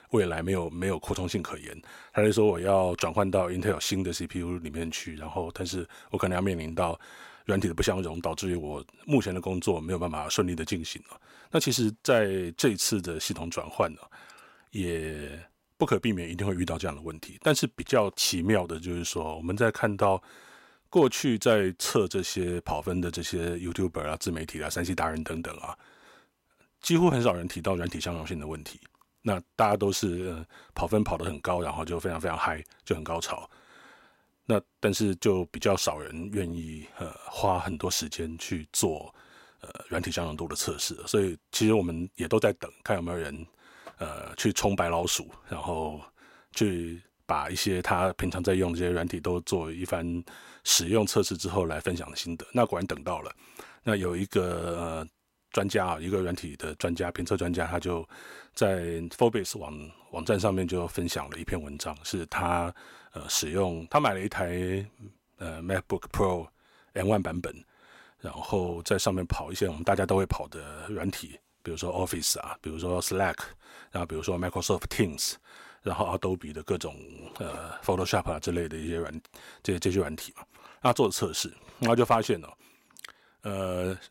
未来没有没有扩充性可言。他就说我要转换到 Intel 新的 CPU 里面去，然后但是我可能要面临到软体的不相容，导致于我目前的工作没有办法顺利的进行了、啊。那其实在这一次的系统转换呢、啊，也不可避免一定会遇到这样的问题。但是比较奇妙的就是说，我们在看到。过去在测这些跑分的这些 YouTuber 啊、自媒体啊、山西达人等等啊，几乎很少人提到软体相容性的问题。那大家都是跑分跑得很高，然后就非常非常嗨，就很高潮。那但是就比较少人愿意呃花很多时间去做呃软体相容度的测试。所以其实我们也都在等，看有没有人呃去冲白老鼠，然后去。把一些他平常在用这些软体都做一番使用测试之后来分享的心得，那果然等到了。那有一个专家啊，一个软体的专家评测专家，他就在 Forbes 网网站上面就分享了一篇文章，是他呃使用他买了一台呃 MacBook Pro M1 版本，然后在上面跑一些我们大家都会跑的软体，比如说 Office 啊，比如说 Slack，然后比如说 Microsoft Teams。然后，Adobe 的各种、呃、Photoshop 啊之类的一些软，这这些软体嘛，他、啊、做了测试，然、啊、后就发现了，呃